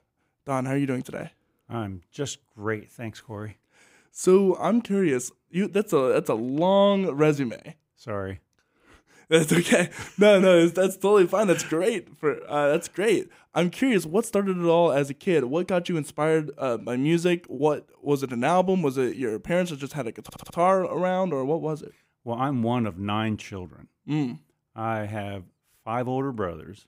Don, how are you doing today? I'm just great. Thanks, Corey. So I'm curious, you that's a that's a long resume. Sorry. That's okay. No, no, that's totally fine. That's great for. Uh, that's great. I'm curious. What started it all as a kid? What got you inspired uh, by music? What was it? An album? Was it your parents that just had a guitar around, or what was it? Well, I'm one of nine children. Mm. I have five older brothers,